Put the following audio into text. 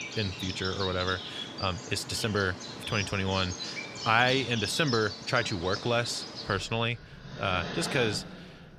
in the future or whatever, um, it's December of 2021. I, in December, try to work less personally, uh, just because